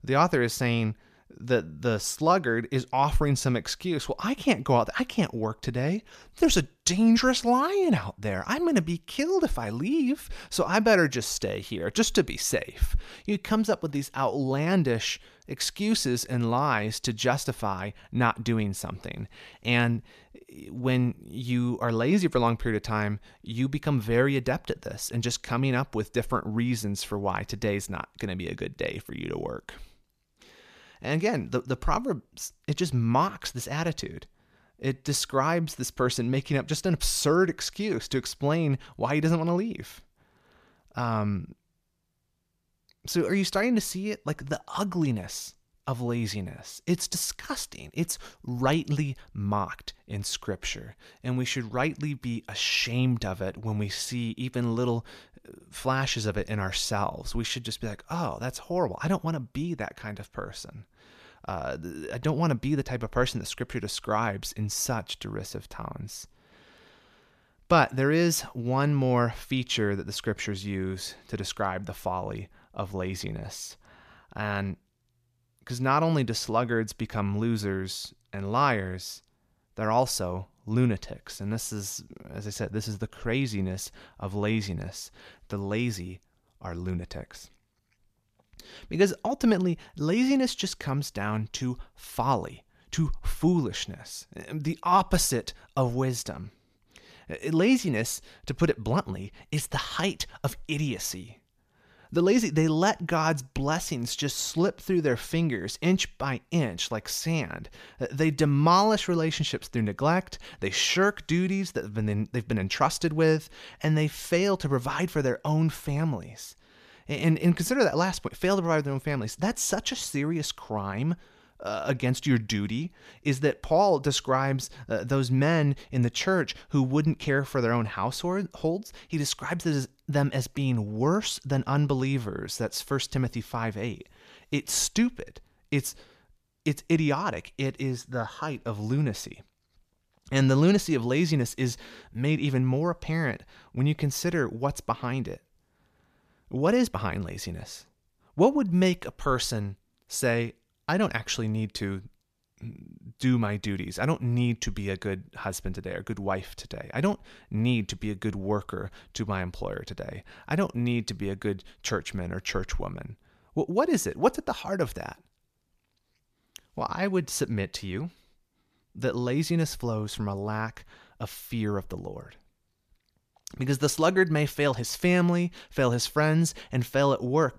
the author is saying the the sluggard is offering some excuse. Well I can't go out there. I can't work today. There's a dangerous lion out there. I'm gonna be killed if I leave. So I better just stay here, just to be safe. He comes up with these outlandish excuses and lies to justify not doing something. And when you are lazy for a long period of time, you become very adept at this and just coming up with different reasons for why today's not gonna be a good day for you to work. And again, the, the Proverbs, it just mocks this attitude. It describes this person making up just an absurd excuse to explain why he doesn't want to leave. Um, so are you starting to see it like the ugliness? Of laziness. It's disgusting. It's rightly mocked in Scripture. And we should rightly be ashamed of it when we see even little flashes of it in ourselves. We should just be like, oh, that's horrible. I don't want to be that kind of person. Uh, I don't want to be the type of person that Scripture describes in such derisive tones. But there is one more feature that the Scriptures use to describe the folly of laziness. And because not only do sluggards become losers and liars, they're also lunatics. and this is, as i said, this is the craziness of laziness. the lazy are lunatics. because ultimately laziness just comes down to folly, to foolishness, the opposite of wisdom. laziness, to put it bluntly, is the height of idiocy. The lazy, they let God's blessings just slip through their fingers inch by inch like sand. They demolish relationships through neglect. They shirk duties that have been, they've been entrusted with. And they fail to provide for their own families. And, and, and consider that last point fail to provide for their own families. That's such a serious crime. Uh, against your duty is that Paul describes uh, those men in the church who wouldn't care for their own households He describes them as being worse than unbelievers. That's First Timothy five eight. It's stupid. It's it's idiotic. It is the height of lunacy, and the lunacy of laziness is made even more apparent when you consider what's behind it. What is behind laziness? What would make a person say? I don't actually need to do my duties. I don't need to be a good husband today or a good wife today. I don't need to be a good worker to my employer today. I don't need to be a good churchman or churchwoman. Well, what is it? What's at the heart of that? Well, I would submit to you that laziness flows from a lack of fear of the Lord. Because the sluggard may fail his family, fail his friends, and fail at work,